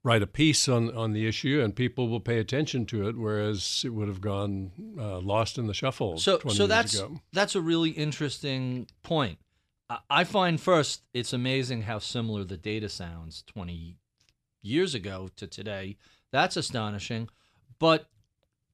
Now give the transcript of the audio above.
write a piece on, on the issue and people will pay attention to it, whereas it would have gone uh, lost in the shuffle. So, 20 so years that's, ago. that's a really interesting point i find first it's amazing how similar the data sounds 20 years ago to today that's astonishing but